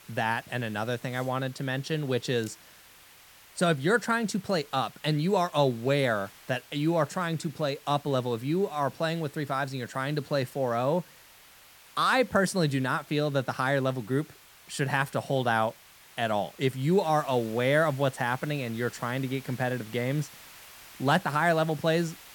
that and another thing I wanted to mention, which is so if you're trying to play up and you are aware that you are trying to play up a level, if you are playing with three fives and you're trying to play four-o, I personally do not feel that the higher level group should have to hold out. At all, if you are aware of what's happening and you're trying to get competitive games, let the higher level plays